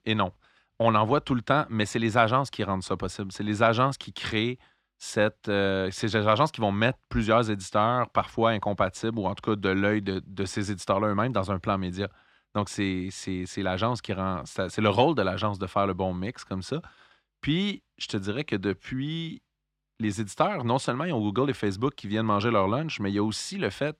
et non. On en voit tout le temps, mais c'est les agences qui rendent ça possible. C'est les agences qui créent cette, euh, c'est des agences qui vont mettre plusieurs éditeurs, parfois incompatibles, ou en tout cas de l'œil de, de ces éditeurs-là eux-mêmes, dans un plan média. Donc, c'est, c'est, c'est l'agence qui rend. C'est le rôle de l'agence de faire le bon mix comme ça. Puis, je te dirais que depuis les éditeurs, non seulement ils ont Google et Facebook qui viennent manger leur lunch, mais il y a aussi le fait